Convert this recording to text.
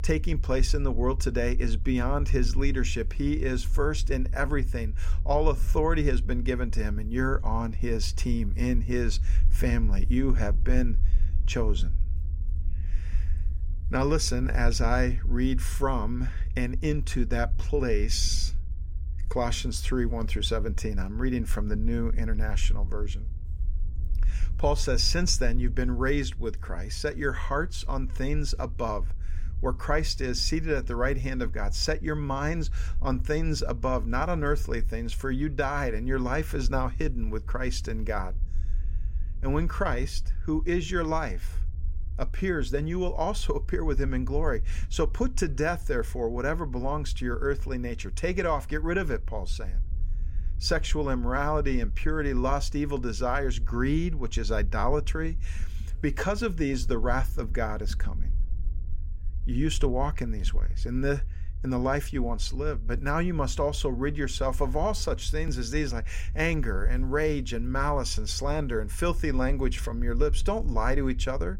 taking place in the world today is beyond his leadership. He is first in everything. All authority has been given to him, and you're on his team, in his family. You have been chosen. Now, listen as I read from and into that place, Colossians 3 1 through 17. I'm reading from the New International Version. Paul says, Since then you've been raised with Christ, set your hearts on things above, where Christ is seated at the right hand of God. Set your minds on things above, not on earthly things, for you died and your life is now hidden with Christ in God. And when Christ, who is your life, appears, then you will also appear with him in glory. So put to death, therefore, whatever belongs to your earthly nature. Take it off, get rid of it, Paul's saying. Sexual immorality, impurity, lust, evil desires, greed, which is idolatry. Because of these, the wrath of God is coming. You used to walk in these ways, in the, in the life you once lived, but now you must also rid yourself of all such things as these, like anger and rage and malice and slander and filthy language from your lips. Don't lie to each other.